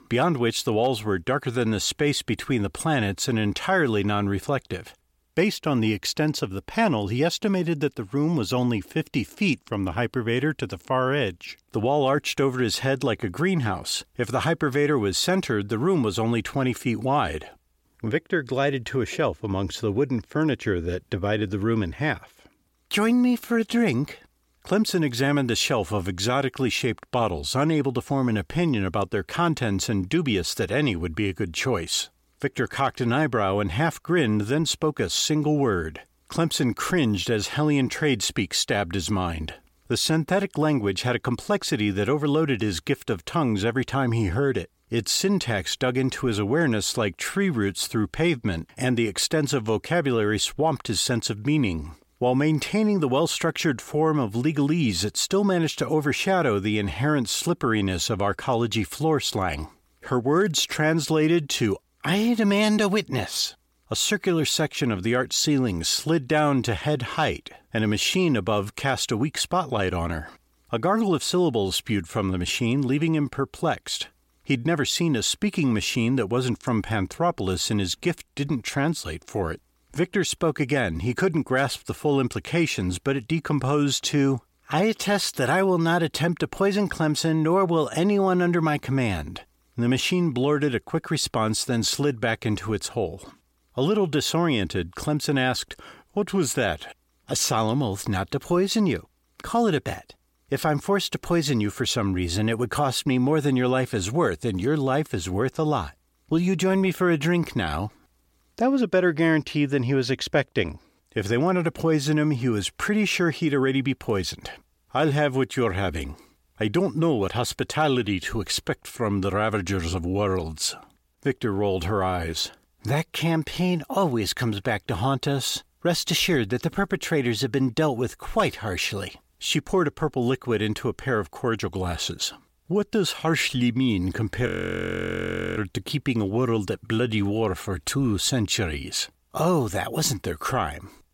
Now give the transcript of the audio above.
beyond which the walls were darker than the space between the planets and entirely non reflective based on the extents of the panel he estimated that the room was only fifty feet from the hypervator to the far edge the wall arched over his head like a greenhouse if the hypervator was centered the room was only twenty feet wide. victor glided to a shelf amongst the wooden furniture that divided the room in half join me for a drink clemson examined the shelf of exotically shaped bottles unable to form an opinion about their contents and dubious that any would be a good choice. Victor cocked an eyebrow and half grinned, then spoke a single word. Clemson cringed as Hellion Trade Speak stabbed his mind. The synthetic language had a complexity that overloaded his gift of tongues every time he heard it. Its syntax dug into his awareness like tree roots through pavement, and the extensive vocabulary swamped his sense of meaning. While maintaining the well structured form of legalese, it still managed to overshadow the inherent slipperiness of arcology floor slang. Her words translated to I demand a witness. A circular section of the art ceiling slid down to head height, and a machine above cast a weak spotlight on her. A gargle of syllables spewed from the machine, leaving him perplexed. He'd never seen a speaking machine that wasn't from Panthropolis and his gift didn't translate for it. Victor spoke again. He couldn't grasp the full implications, but it decomposed to I attest that I will not attempt to poison Clemson, nor will anyone under my command. The machine blurted a quick response, then slid back into its hole. A little disoriented, Clemson asked, What was that? A solemn oath not to poison you. Call it a bet. If I'm forced to poison you for some reason, it would cost me more than your life is worth, and your life is worth a lot. Will you join me for a drink now? That was a better guarantee than he was expecting. If they wanted to poison him, he was pretty sure he'd already be poisoned. I'll have what you're having. I don't know what hospitality to expect from the ravagers of worlds. Victor rolled her eyes. That campaign always comes back to haunt us. Rest assured that the perpetrators have been dealt with quite harshly. She poured a purple liquid into a pair of cordial glasses. What does harshly mean compared to keeping a world at bloody war for two centuries? Oh, that wasn't their crime.